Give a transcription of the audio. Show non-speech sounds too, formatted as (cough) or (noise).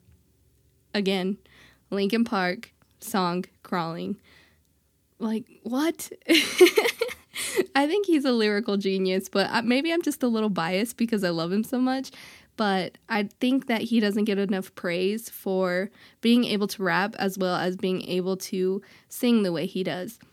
Again, Lincoln Park song, crawling like what? (laughs) I think he's a lyrical genius, but I, maybe I'm just a little biased because I love him so much, but I think that he doesn't get enough praise for being able to rap as well as being able to sing the way he does.